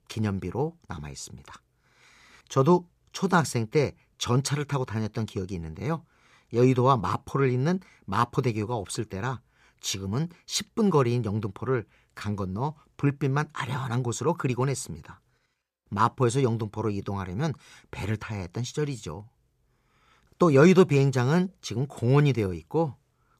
기념비로 남아 있습니다. 저도 초등학생 때 전차를 타고 다녔던 기억이 있는데요. 여의도와 마포를 잇는 마포대교가 없을 때라 지금은 10분 거리인 영등포를 강 건너 불빛만 아련한 곳으로 그리곤 했습니다. 마포에서 영등포로 이동하려면 배를 타야 했던 시절이죠. 또 여의도 비행장은 지금 공원이 되어 있고